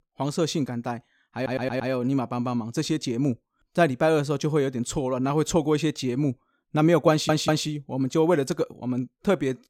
，黄色性感带，还有尼玛帮帮忙这些节目，在礼拜二的时候就会有点错乱，那会错过一些节目。那没有关系，我们就为了这个，我们特别